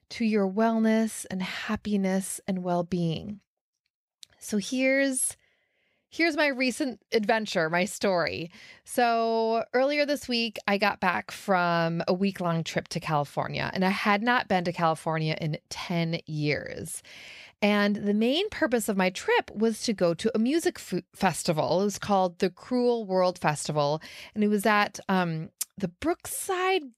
to your wellness and happiness and well-being so here's Here's my recent adventure, my story. So, earlier this week, I got back from a week long trip to California, and I had not been to California in 10 years. And the main purpose of my trip was to go to a music f- festival. It was called the Cruel World Festival, and it was at, um, the brookside